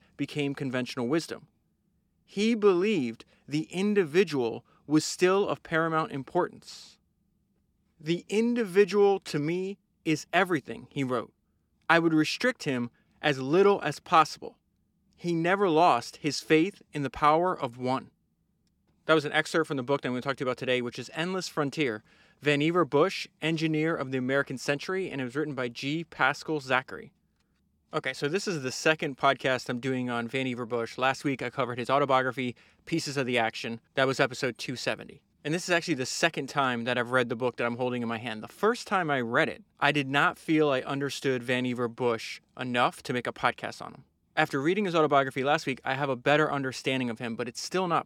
became conventional wisdom. He believed the individual was still of paramount importance. The individual to me is everything, he wrote. I would restrict him as little as possible. He never lost his faith in the power of one. That was an excerpt from the book that I'm going to talk to you about today, which is Endless Frontier Vannevar Bush, Engineer of the American Century, and it was written by G. Pascal Zachary. Okay, so this is the second podcast I'm doing on Vannevar Bush. Last week, I covered his autobiography, Pieces of the Action. That was episode 270. And this is actually the second time that I've read the book that I'm holding in my hand. The first time I read it, I did not feel I understood Vannevar Bush enough to make a podcast on him. After reading his autobiography last week, I have a better understanding of him, but it's still not